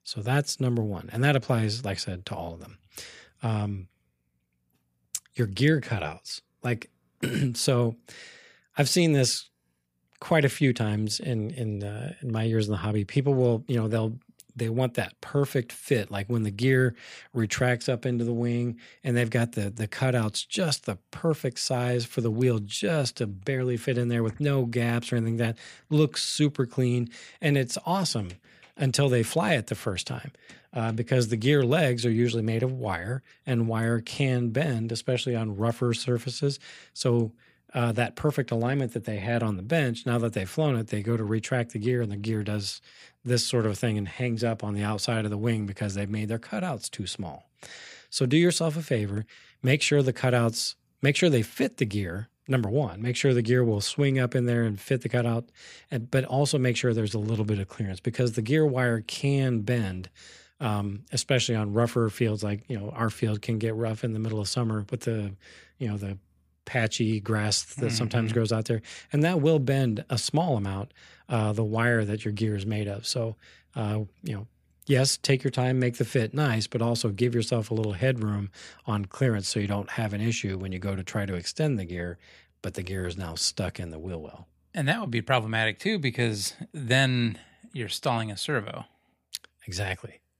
So that's number one, and that applies, like I said, to all of them. Um, your gear cutouts like so i've seen this quite a few times in in the uh, in my years in the hobby people will you know they'll they want that perfect fit like when the gear retracts up into the wing and they've got the the cutouts just the perfect size for the wheel just to barely fit in there with no gaps or anything like that looks super clean and it's awesome until they fly it the first time uh, because the gear legs are usually made of wire and wire can bend especially on rougher surfaces so uh, that perfect alignment that they had on the bench now that they've flown it they go to retract the gear and the gear does this sort of thing and hangs up on the outside of the wing because they've made their cutouts too small so do yourself a favor make sure the cutouts make sure they fit the gear number one make sure the gear will swing up in there and fit the cutout and, but also make sure there's a little bit of clearance because the gear wire can bend um, especially on rougher fields like you know our field can get rough in the middle of summer with the you know the patchy grass that mm-hmm. sometimes grows out there and that will bend a small amount uh, the wire that your gear is made of so uh, you know Yes, take your time, make the fit nice, but also give yourself a little headroom on clearance so you don't have an issue when you go to try to extend the gear, but the gear is now stuck in the wheel well. And that would be problematic too, because then you're stalling a servo. Exactly.